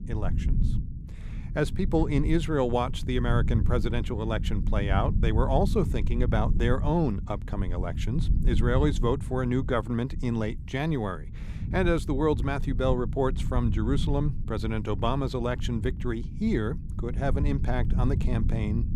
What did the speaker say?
As people in Israel watched the American presidential election play out, they were also thinking about their own upcoming elections. Israelis vote for a new government in late January. And as the world's Matthew Bell reports from Jerusalem, President Obama's election victory here could have an impact on the campaign